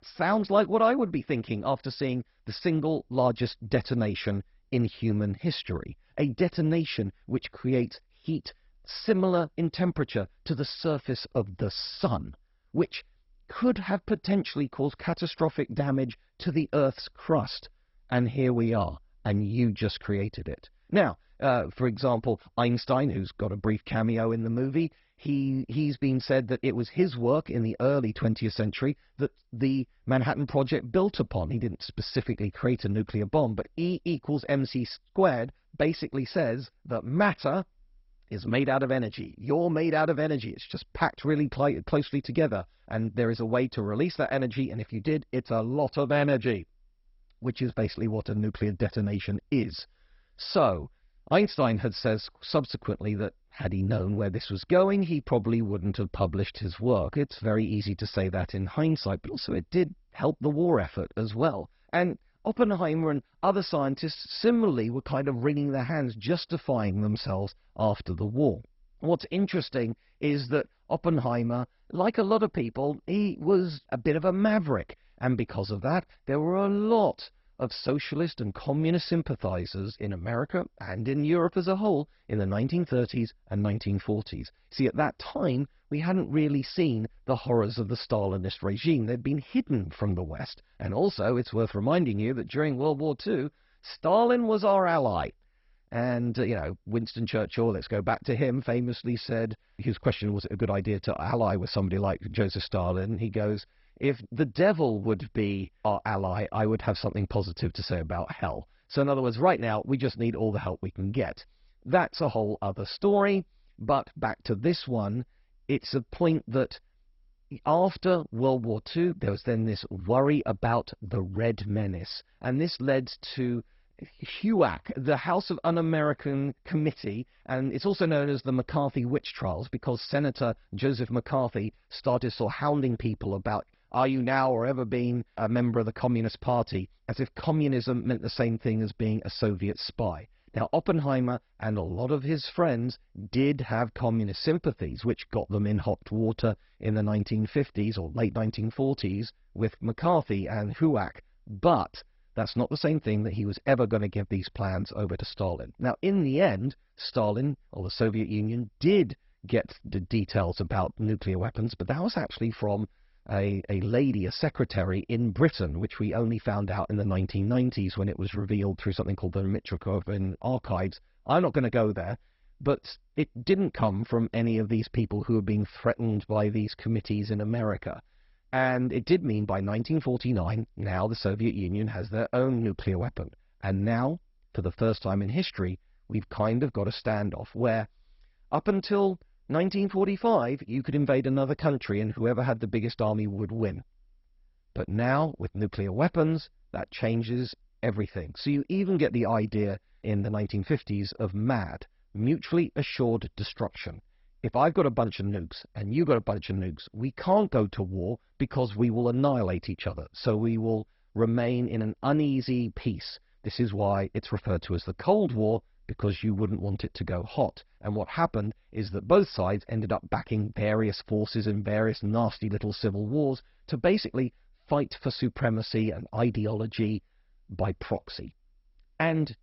sounds like what I would be thinking after seeing the single largest detonation in human history a detonation which creates heat similar in temperature to the surface of the sun which could have potentially caused catastrophic damage to the earth's crust and here we are and you just created it now uh, for example einstein who's got a brief cameo in the movie he he's been said that it was his work in the early 20th century that the manhattan project built upon he didn't specifically create a nuclear bomb but e equals mc squared basically says that matter is made out of energy you're made out of energy it's just packed really cl- closely together and there is a way to release that energy and if you did it's a lot of energy which is basically what a nuclear detonation is so einstein had says subsequently that had he known where this was going he probably wouldn't have published his work it's very easy to say that in hindsight but also it did help the war effort as well and Oppenheimer and other scientists similarly were kind of wringing their hands, justifying themselves after the war. What's interesting is that Oppenheimer, like a lot of people, he was a bit of a maverick, and because of that, there were a lot. Of socialist and communist sympathizers in America and in Europe as a whole in the 1930s and 1940s. See, at that time, we hadn't really seen the horrors of the Stalinist regime. They'd been hidden from the West. And also, it's worth reminding you that during World War II, Stalin was our ally. And, uh, you know, Winston Churchill, let's go back to him, famously said, his question was it a good idea to ally with somebody like Joseph Stalin? He goes, if the devil would be our ally, I would have something positive to say about hell. So, in other words, right now, we just need all the help we can get. That's a whole other story. But back to this one, it's a point that after World War II, there was then this worry about the Red Menace. And this led to HUAC, the House of Un American Committee. And it's also known as the McCarthy Witch Trials because Senator Joseph McCarthy started sort of hounding people about are you now or ever been a member of the communist party? as if communism meant the same thing as being a soviet spy. now oppenheimer and a lot of his friends did have communist sympathies, which got them in hot water in the 1950s or late 1940s with mccarthy and huac. but that's not the same thing that he was ever going to give these plans over to stalin. now, in the end, stalin or the soviet union did get the details about nuclear weapons, but that was actually from. A, a lady a secretary in britain which we only found out in the 1990s when it was revealed through something called the Dimitrikov in archives i'm not going to go there but it didn't come from any of these people who were being threatened by these committees in america and it did mean by 1949 now the soviet union has their own nuclear weapon and now for the first time in history we've kind of got a standoff where up until 1945, you could invade another country and whoever had the biggest army would win. But now, with nuclear weapons, that changes everything. So, you even get the idea in the 1950s of MAD, mutually assured destruction. If I've got a bunch of nukes and you've got a bunch of nukes, we can't go to war because we will annihilate each other. So, we will remain in an uneasy peace. This is why it's referred to as the Cold War. Because you wouldn't want it to go hot. And what happened is that both sides ended up backing various forces in various nasty little civil wars to basically fight for supremacy and ideology by proxy. And